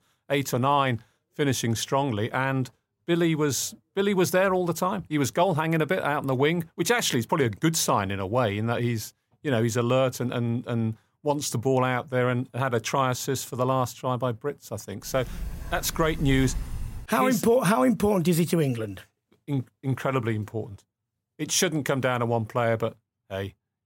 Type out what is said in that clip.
eight or nine, finishing strongly. And Billy was, Billy was there all the time. He was goal-hanging a bit out in the wing, which actually is probably a good sign in a way, in that he's, you know, he's alert and, and, and wants the ball out there and had a try assist for the last try by Brits, I think. So that's great news. How, important, how important is he to England? In, incredibly important. It shouldn't come down to one player, but hey,